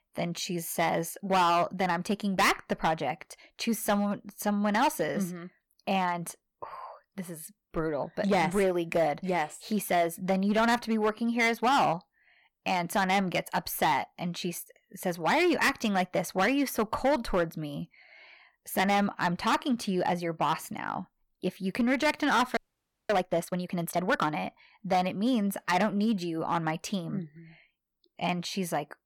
Then she says, "Well, then I'm taking back the project to someone someone else's." Mm-hmm. And oh, this is. Brutal, but yes. really good. Yes, he says. Then you don't have to be working here as well. And sanem gets upset, and she s- says, "Why are you acting like this? Why are you so cold towards me?" sanem I'm talking to you as your boss now. If you can reject an offer like this when you can instead work on it, then it means I don't need you on my team. Mm-hmm. And she's like,